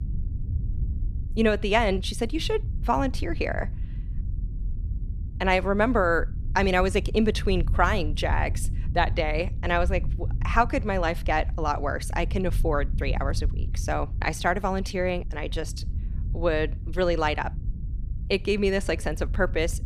You know, at the end, she said, You should volunteer here. And I remember. I mean, I was like in between crying jags that day, and I was like, "How could my life get a lot worse? I can afford three hours a week." So I started volunteering, and I just would really light up. It gave me this like sense of purpose.